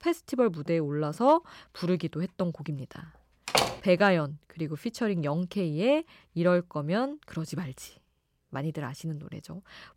페스티벌 무대에 올라서 부르기도 했던 곡입니다. 백가연 그리고 피처링 영케이의 이럴 거면 그러지 말지 많이들 아시는 노래죠.